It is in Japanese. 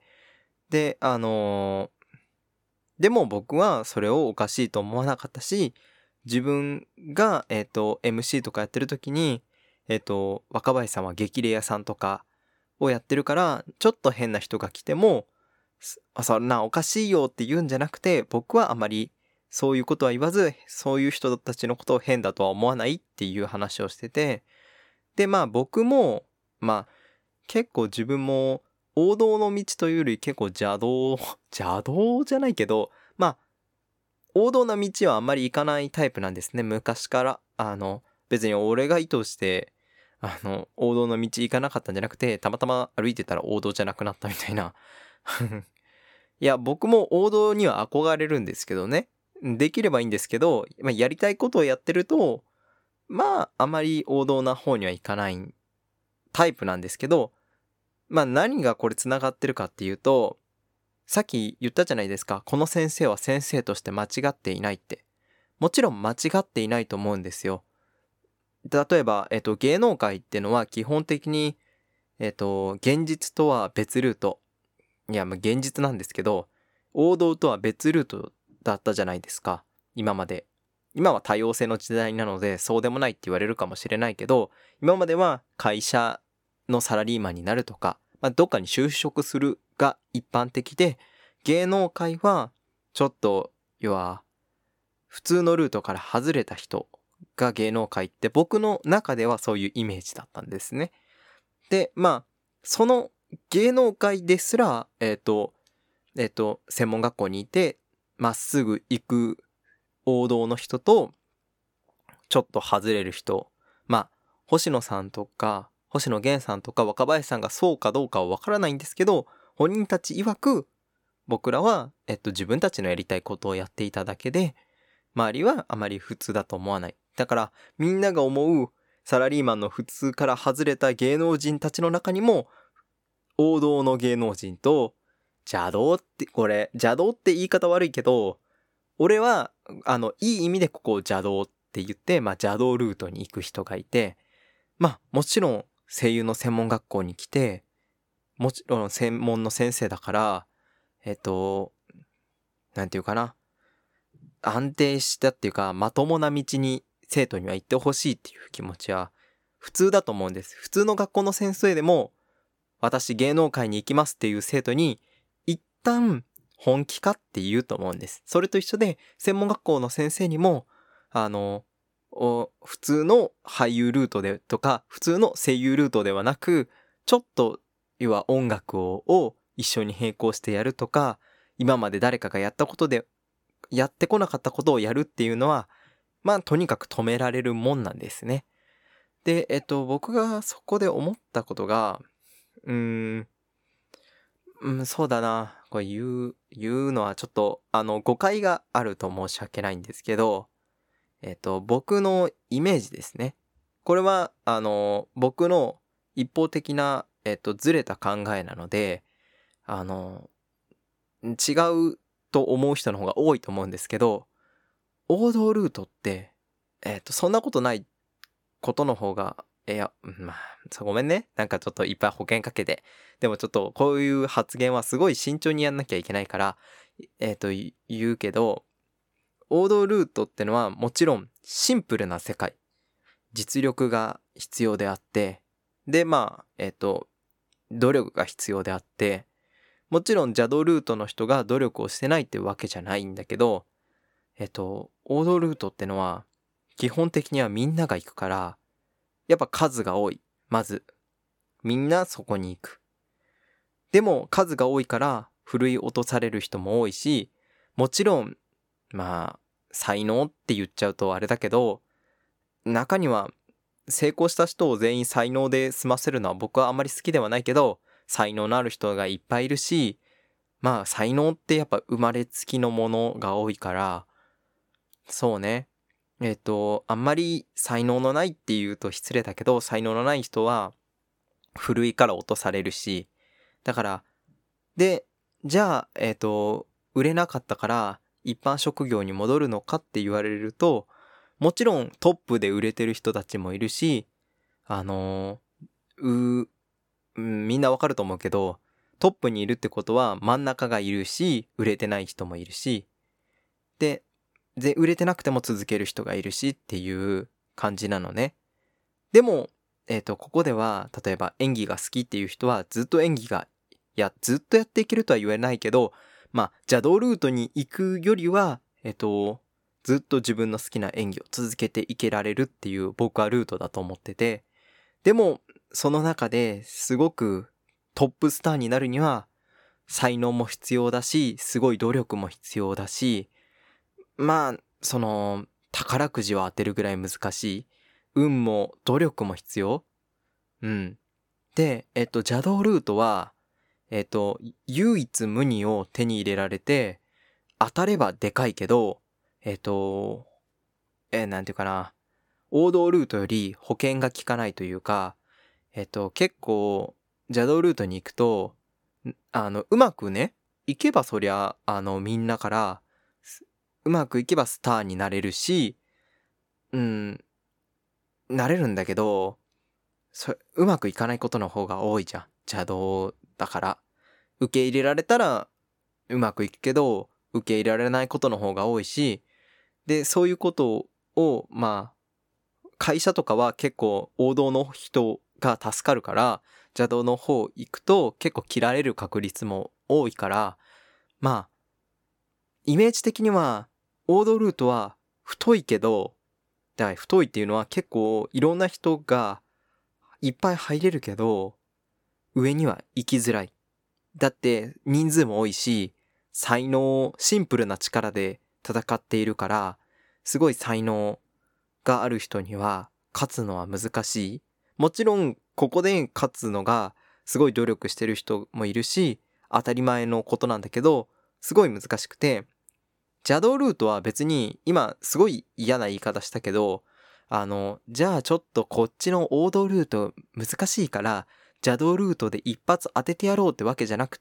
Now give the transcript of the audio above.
で,、あのー、でも僕はそれをおかしいと思わなかったし自分がえっと MC とかやってる時にえっと若林さんは激励屋さんとかをやってるからちょっと変な人が来てもそんなおかしいよって言うんじゃなくて僕はあまり。そういうことは言わずそういう人たちのことを変だとは思わないっていう話をしててでまあ僕もまあ結構自分も王道の道というより結構邪道邪道じゃないけどまあ王道な道はあんまり行かないタイプなんですね昔からあの別に俺が意図してあの王道の道行かなかったんじゃなくてたまたま歩いてたら王道じゃなくなったみたいな いや僕も王道には憧れるんですけどねできればいいんですけど、まあ、やりたいことをやってるとまああまり王道な方にはいかないタイプなんですけど、まあ、何がこれつながってるかっていうとさっき言ったじゃないですかこの先生は先生として間違っていないってもちろん間違っていないと思うんですよ。例えば、えっと、芸能界ってのははは基本的に現、えっと、現実実ととと別別ルルーートト、まあ、なんですけど王道とは別ルートだったじゃないですか今まで今は多様性の時代なのでそうでもないって言われるかもしれないけど今までは会社のサラリーマンになるとか、まあ、どっかに就職するが一般的で芸能界はちょっと要は普通のルートから外れた人が芸能界って僕の中ではそういうイメージだったんですね。でまあその芸能界ですらえっ、ー、とえっ、ー、と専門学校にいて。まっっすぐ行く王道の人ととちょっと外れる人、まあ星野さんとか星野源さんとか若林さんがそうかどうかは分からないんですけど本人たち曰く僕らは、えっと、自分たちのやりたいことをやっていただけで周りはあまり普通だと思わないだからみんなが思うサラリーマンの普通から外れた芸能人たちの中にも王道の芸能人と。邪道,ってこれ邪道って言いい方悪いけど俺はあのいい意味でここを邪道って言ってまあ邪道ルートに行く人がいてまあもちろん声優の専門学校に来てもちろん専門の先生だからえっと何て言うかな安定したっていうかまともな道に生徒には行ってほしいっていう気持ちは普通だと思うんです。普通のの学校の先生生でも私芸能界にに行きますっていう生徒に一旦本気かってううと思うんですそれと一緒で専門学校の先生にもあの普通の俳優ルートでとか普通の声優ルートではなくちょっと要は音楽を,を一緒に並行してやるとか今まで誰かがやったことでやってこなかったことをやるっていうのはまあとにかく止められるもんなんですね。でえっと僕がそこで思ったことがうん,うんうんそうだな。これ言,う言うのはちょっとあの誤解があると申し訳ないんですけど、えっと、僕のイメージですねこれはあの僕の一方的な、えっと、ずれた考えなのであの違うと思う人の方が多いと思うんですけど王道ルートって、えっと、そんなことないことの方がいやまあごめんねなんかちょっといっぱい保険かけてでもちょっとこういう発言はすごい慎重にやんなきゃいけないからえっ、ー、と言うけど王道ルートってのはもちろんシンプルな世界実力が必要であってでまあえっ、ー、と努力が必要であってもちろんジャドルートの人が努力をしてないってわけじゃないんだけどえっ、ー、と王道ルートってのは基本的にはみんなが行くから。やっぱ数が多いまずみんなそこに行くでも数が多いから古い落とされる人も多いしもちろんまあ才能って言っちゃうとあれだけど中には成功した人を全員才能で済ませるのは僕はあんまり好きではないけど才能のある人がいっぱいいるしまあ才能ってやっぱ生まれつきのものが多いからそうねえっとあんまり才能のないっていうと失礼だけど才能のない人は古いから落とされるしだからでじゃあえっと売れなかったから一般職業に戻るのかって言われるともちろんトップで売れてる人たちもいるしあのう、うん、みんなわかると思うけどトップにいるってことは真ん中がいるし売れてない人もいるしでで売れてなくても続けるる人がいいしっていう感じなのねでも、えー、とここでは例えば演技が好きっていう人はずっと演技がいやずっとやっていけるとは言えないけどまあ邪道ルートに行くよりは、えー、とずっと自分の好きな演技を続けていけられるっていう僕はルートだと思っててでもその中ですごくトップスターになるには才能も必要だしすごい努力も必要だし。まあその宝くじを当てるぐらい難しい。運もも努力も必要、うん、でえっと邪道ルートはえっと唯一無二を手に入れられて当たればでかいけどえっとえなんていうかな王道ルートより保険が効かないというかえっと結構邪道ルートに行くとあのうまくね行けばそりゃあのみんなから。うまくいけばスターになれるし、うんなれるんだけどそれうまくいかないことの方が多いじゃん邪道だから。受け入れられたらうまくいくけど受け入れられないことの方が多いしでそういうことをまあ会社とかは結構王道の人が助かるから邪道の方行くと結構切られる確率も多いからまあイメージ的には。オードルートは太いけどだから太いっていうのは結構いろんな人がいっぱい入れるけど上には行きづらい。だって人数も多いし才能をシンプルな力で戦っているからすごい才能がある人には勝つのは難しいもちろんここで勝つのがすごい努力してる人もいるし当たり前のことなんだけどすごい難しくて。邪道ルートは別に今すごい嫌な言い方したけどあのじゃあちょっとこっちの王道ルート難しいから邪道ルートで一発当ててやろうってわけじゃなく